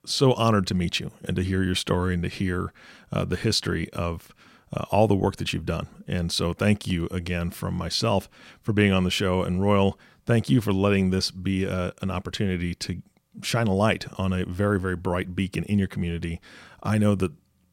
so honored to meet you and to hear your story and to hear uh, the history of uh, all the work that you've done. And so thank you again from myself for being on the show and Royal thank you for letting this be a, an opportunity to shine a light on a very very bright beacon in your community i know that